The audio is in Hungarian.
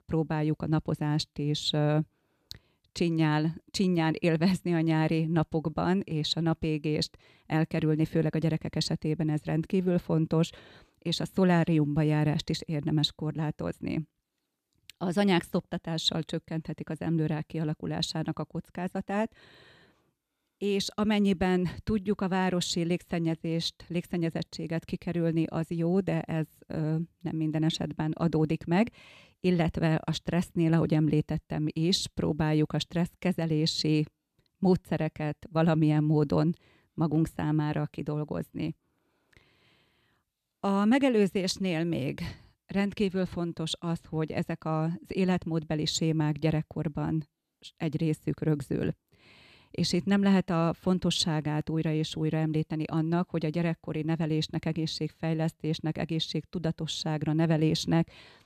próbáljuk a napozást is csinyál, csinyán élvezni a nyári napokban, és a napégést elkerülni, főleg a gyerekek esetében ez rendkívül fontos, és a szoláriumba járást is érdemes korlátozni. Az anyák szoptatással csökkenthetik az emlőrák kialakulásának a kockázatát, és amennyiben tudjuk a városi légszennyezést, légszennyezettséget kikerülni, az jó, de ez ö, nem minden esetben adódik meg. Illetve a stressznél, ahogy említettem is, próbáljuk a stresszkezelési módszereket valamilyen módon magunk számára kidolgozni. A megelőzésnél még, Rendkívül fontos az, hogy ezek az életmódbeli sémák gyerekkorban egy részük rögzül. És itt nem lehet a fontosságát újra és újra említeni annak, hogy a gyerekkori nevelésnek, egészségfejlesztésnek, egészségtudatosságra nevelésnek,